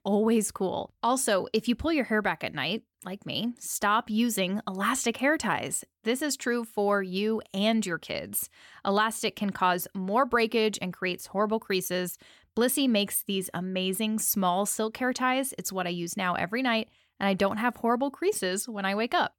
always cool. Also, if you pull your hair back at night, like me, stop using elastic hair ties. This is true for you and your kids. Elastic can cause more breakage and creates horrible creases. Blissy makes these amazing small silk hair ties. It's what I use now every night and I don't have horrible creases when I wake up.